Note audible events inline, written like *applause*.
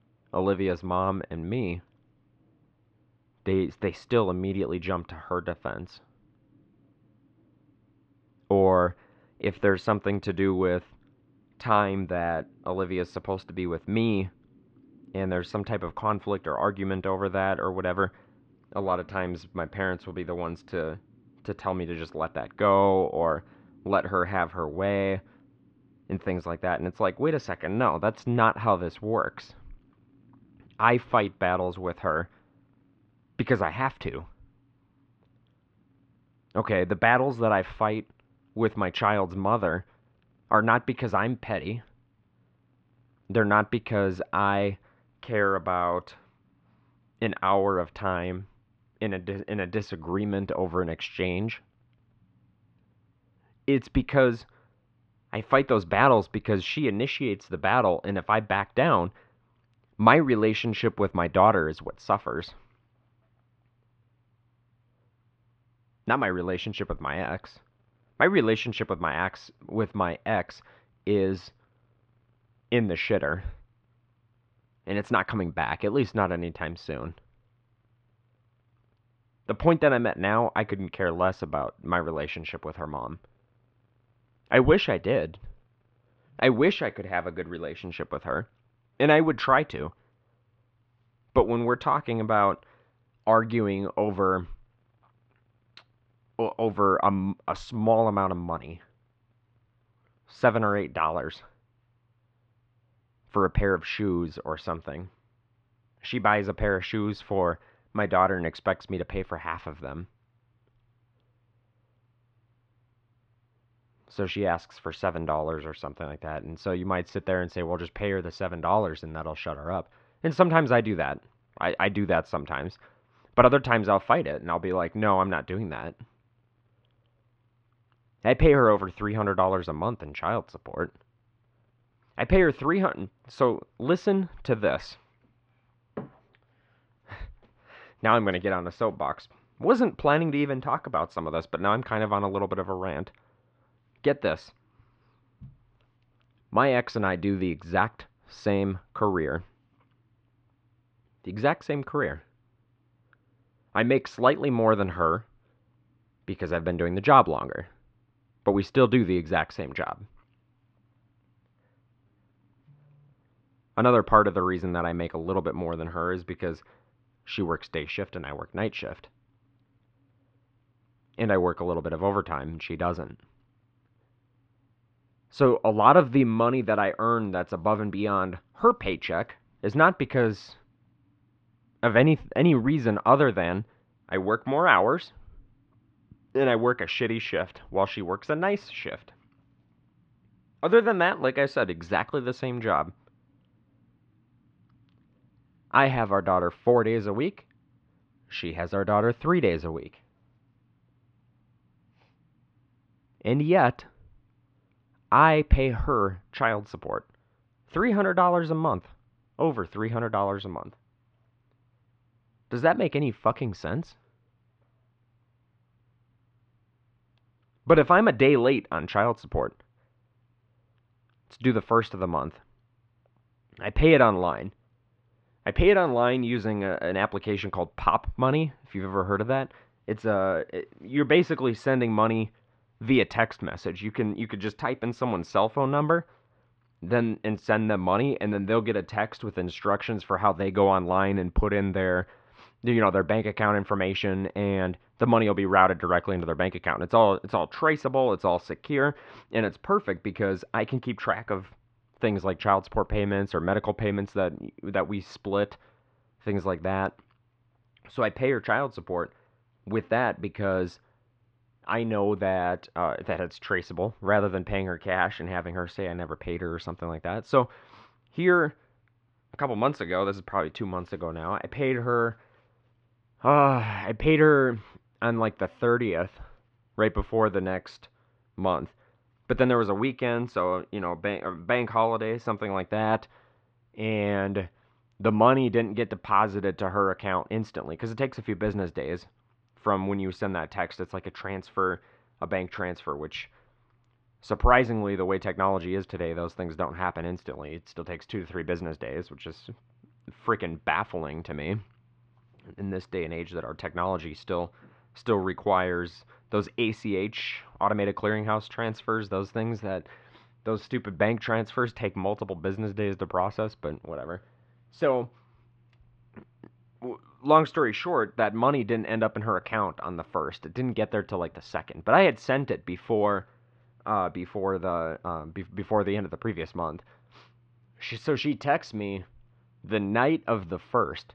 Olivia's mom and me. They, they still immediately jump to her defense or if there's something to do with time that olivia's supposed to be with me and there's some type of conflict or argument over that or whatever a lot of times my parents will be the ones to, to tell me to just let that go or let her have her way and things like that and it's like wait a second no that's not how this works i fight battles with her because I have to. Okay, the battles that I fight with my child's mother are not because I'm petty. They're not because I care about an hour of time in a, in a disagreement over an exchange. It's because I fight those battles because she initiates the battle, and if I back down, my relationship with my daughter is what suffers. Not my relationship with my ex. My relationship with my ex with my ex is in the shitter, and it's not coming back. At least not anytime soon. The point that I'm at now, I couldn't care less about my relationship with her mom. I wish I did. I wish I could have a good relationship with her, and I would try to. But when we're talking about arguing over. Over a, a small amount of money, seven or eight dollars for a pair of shoes or something. She buys a pair of shoes for my daughter and expects me to pay for half of them. So she asks for seven dollars or something like that. And so you might sit there and say, well, just pay her the seven dollars and that'll shut her up. And sometimes I do that. I, I do that sometimes. But other times I'll fight it and I'll be like, no, I'm not doing that. I pay her over $300 a month in child support. I pay her $300. So listen to this. *laughs* now I'm going to get on a soapbox. Wasn't planning to even talk about some of this, but now I'm kind of on a little bit of a rant. Get this. My ex and I do the exact same career. The exact same career. I make slightly more than her because I've been doing the job longer. But we still do the exact same job. Another part of the reason that I make a little bit more than her is because she works day shift and I work night shift, and I work a little bit of overtime. And she doesn't. So a lot of the money that I earn that's above and beyond her paycheck is not because of any any reason other than I work more hours. And I work a shitty shift while she works a nice shift. Other than that, like I said, exactly the same job. I have our daughter four days a week. She has our daughter three days a week. And yet, I pay her child support $300 a month, over $300 a month. Does that make any fucking sense? but if i'm a day late on child support let's do the first of the month i pay it online i pay it online using a, an application called pop money if you've ever heard of that it's a, it, you're basically sending money via text message you can you could just type in someone's cell phone number then and send them money and then they'll get a text with instructions for how they go online and put in their you know their bank account information and the money will be routed directly into their bank account it's all it's all traceable it's all secure and it's perfect because i can keep track of things like child support payments or medical payments that that we split things like that so i pay her child support with that because i know that uh, that it's traceable rather than paying her cash and having her say i never paid her or something like that so here a couple months ago this is probably two months ago now i paid her uh, I paid her on like the 30th, right before the next month. But then there was a weekend, so, you know, bank, bank holiday, something like that. And the money didn't get deposited to her account instantly because it takes a few business days from when you send that text. It's like a transfer, a bank transfer, which surprisingly, the way technology is today, those things don't happen instantly. It still takes two to three business days, which is freaking baffling to me in this day and age that our technology still still requires those ach automated clearinghouse transfers those things that those stupid bank transfers take multiple business days to process but whatever so long story short that money didn't end up in her account on the first it didn't get there till like the second but i had sent it before uh, before the uh, be- before the end of the previous month she, so she texts me the night of the first